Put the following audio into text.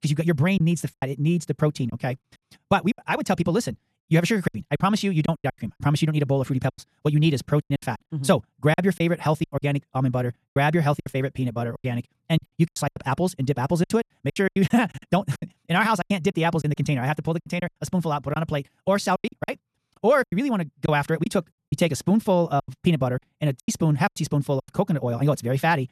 you got your brain needs the fat it needs the protein okay but we I would tell people listen you have a sugar craving. I promise you, you don't need ice cream. I promise you don't need a bowl of fruity pebbles. What you need is protein and fat. Mm-hmm. So grab your favorite healthy organic almond butter. Grab your healthier, favorite peanut butter organic, and you can slice up apples and dip apples into it. Make sure you don't. in our house, I can't dip the apples in the container. I have to pull the container, a spoonful out, put it on a plate or celery, right? Or if you really want to go after it, we took. You take a spoonful of peanut butter and a teaspoon half a teaspoonful of coconut oil and you know it's very fatty